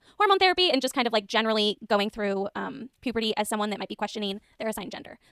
hormone therapy and just kind of like generally going through um, puberty as someone that might be questioning their assigned gender.